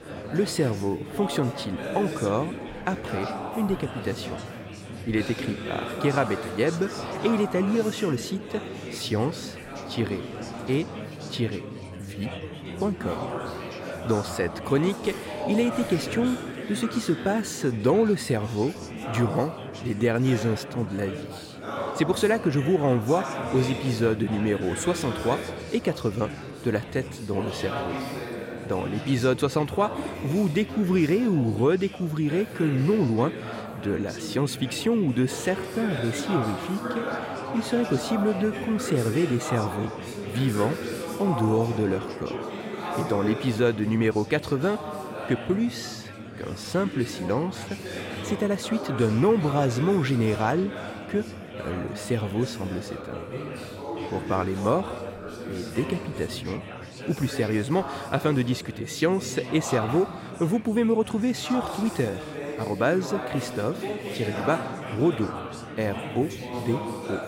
Le cerveau fonctionne t-il encore après une décapitation? Il est écrit par Kéra Betayeb et il est à lire sur le site science-et-vie.com. Dans cette chronique, il a été question de ce qui se passe dans le cerveau durant les derniers instants de la vie. C'est pour cela que je vous renvoie aux épisodes numéros 63 et 80 de La tête dans le cerveau. Dans l'épisode 63, vous découvrirez ou redécouvrirez que non loin de la science-fiction ou de certains récits horrifiques, il serait possible de conserver des cerveaux vivants en dehors de leur corps. Et dans l'épisode numéro 80, que plus qu'un simple silence, c'est à la suite d'un embrasement général que le cerveau semble s'éteindre. Pour parler mort et décapitation, ou plus sérieusement, afin de discuter science et cerveau, vous pouvez me retrouver sur Twitter christophe rodo R O D O